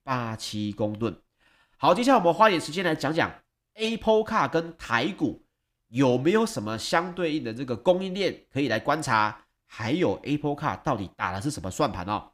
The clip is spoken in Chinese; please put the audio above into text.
八七公吨。好，接下来我们花点时间来讲讲 a p o 卡 e 跟台股有没有什么相对应的这个供应链可以来观察，还有 a p o 卡 e 到底打的是什么算盘哦